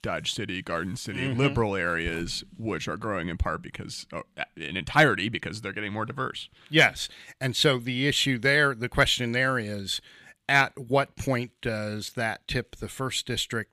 Dodge City, Garden City, mm-hmm. liberal areas, which are growing in part because, in entirety, because they're getting more diverse. Yes. And so the issue there, the question there is, at what point does that tip the first